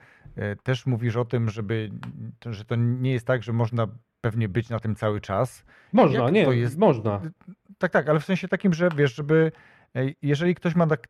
Też mówisz o tym, żeby, że to nie jest tak, że można pewnie być na tym cały czas. Można, jak nie, to jest, można. Tak, tak, ale w sensie takim, że, wiesz, żeby. Jeżeli ktoś ma